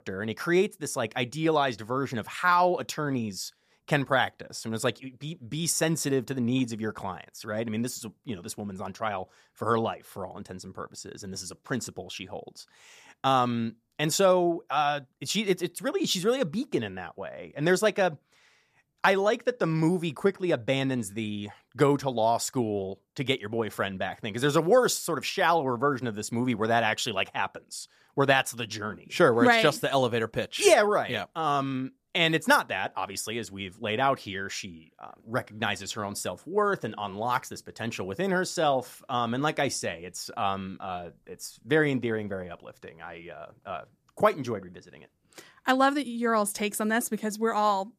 and it creates this like idealized version of how attorneys can practice. And it's like be be sensitive to the needs of your clients, right? I mean, this is a, you know this woman's on trial for her life, for all intents and purposes, and this is a principle she holds. Um, and so uh, she it's, it's really she's really a beacon in that way, and there's like a. I like that the movie quickly abandons the go to law school to get your boyfriend back thing because there's a worse sort of shallower version of this movie where that actually like happens, where that's the journey. Sure, where right. it's just the elevator pitch. Yeah, right. Yeah. Um, And it's not that, obviously, as we've laid out here. She uh, recognizes her own self-worth and unlocks this potential within herself. Um, and like I say, it's um, uh, it's very endearing, very uplifting. I uh, uh, quite enjoyed revisiting it. I love that you all's takes on this because we're all –